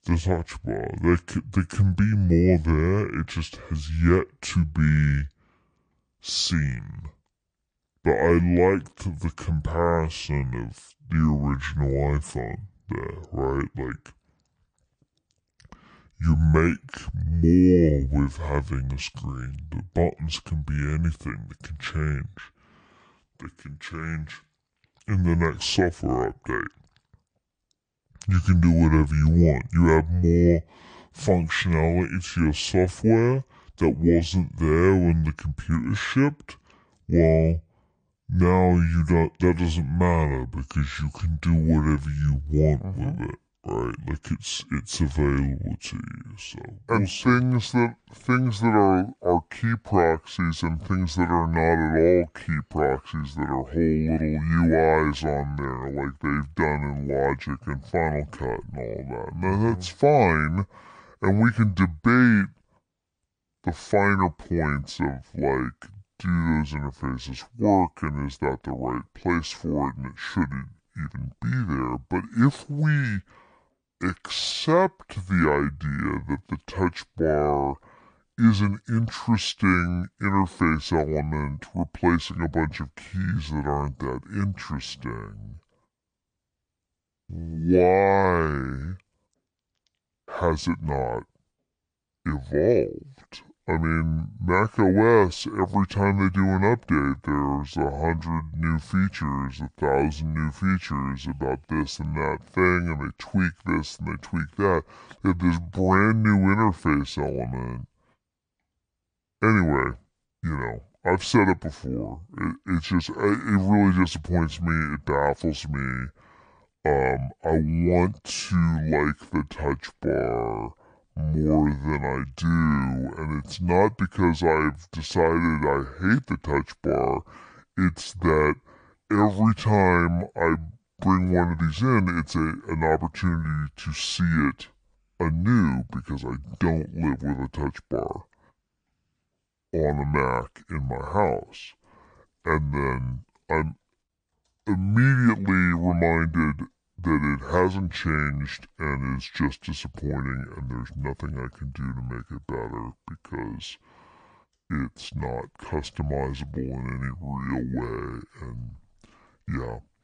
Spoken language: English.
the touch bar. There can, there can be more there. It just has yet to be seen. But I liked the comparison of the original iPhone there, right? Like, you make more with having a screen. The buttons can be anything, that can change. They can change in the next software update. You can do whatever you want. You add more functionality to your software that wasn't there when the computer shipped. Well, now you not that doesn't matter because you can do whatever you want mm-hmm. with it right like it's it's available to you so we'll and see. things that things that are are key proxies and things that are not at all key proxies that are whole little UIs on there like they've done in logic and final cut and all that and mm-hmm. that's fine and we can debate the finer points of like do those interfaces work and is that the right place for it and it should even be there but if we accept the idea that the touch bar is an interesting interface element replacing a bunch of keys that aren't that interesting. Why has it not evolved? I mean, Mac OS, every time they do an update, there's a hundred new features, a thousand new features about this and that thing, and they tweak this and they tweak that. They have this brand new interface element. Anyway, you know, I've said it before. It, it's just, it really disappoints me. It baffles me. Um, I want to like the touch bar. More than I do. And it's not because I've decided I hate the touch bar. It's that every time I bring one of these in, it's a, an opportunity to see it anew because I don't live with a touch bar on a Mac in my house. And then I'm immediately reminded that it hasn't changed and is just disappointing. And there's nothing I can do to make it better because it's not customizable in any real way. And yeah.